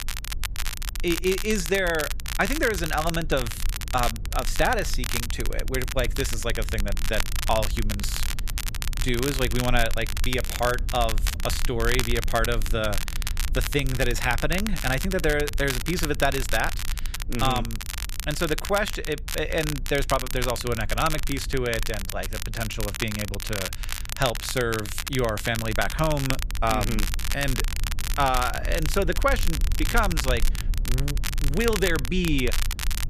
is there i think there is an element of um of status seeking to it where like this is like a thing that that all humans do is like we want to like be a part of a story be a part of the the thing that is happening and i think that there there's a piece of it that is that mm-hmm. um and so the question, and there's probably there's also an economic piece to it, and like the potential of being able to help serve your family back home, mm-hmm. um, and uh, and so the question becomes like, will there be